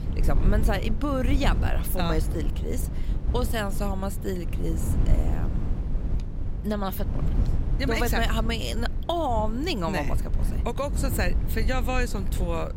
Men skit. Men i början där får ja. man ju stilkris. Och sen så har man stilkris eh, när man har fött barn aning om nej. vad man ska på sig. och också så här, för Jag var ju som två,